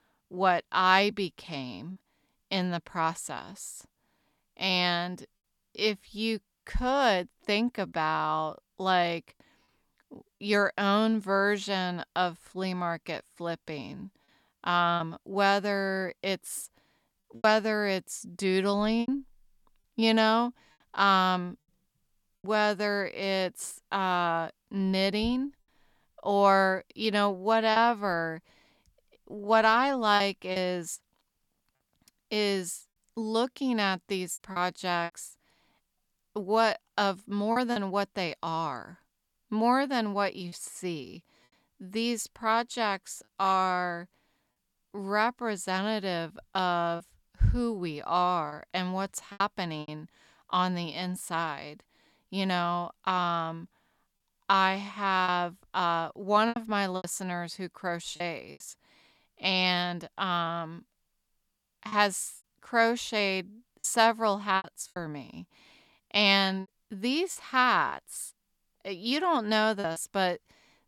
what I became in the process. And if you could think about like your own version of flea market flipping, um, whether it's, whether it's doodling, you know um, whether it's uh, knitting or you know whatever what i like is is looking at these projects what of more than what they are more than what you see these projects are representative of who we are and what's happening on the inside. You know, um, I have uh, one of my listeners who crochets and um, has crocheted several hats for me. And these hats, you don't know this, but